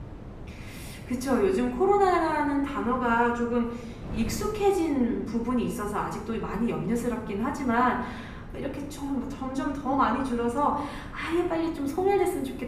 그쵸. 요즘 코로나라는 단어가 조금 익숙해진 부분이 있어서 아직도 많이 염려스럽긴 하지만, 이렇게 좀 점점 더 많이 줄어서 아예 빨리 좀 소멸됐으면